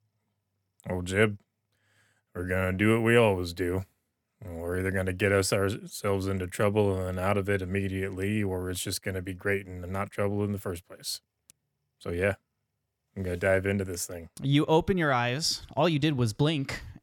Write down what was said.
old Jib, we're gonna do what we always do. We're either gonna get us ourselves into trouble and out of it immediately, or it's just gonna be great and not trouble in the first place. So yeah, I'm gonna dive into this thing. You open your eyes, all you did was blink,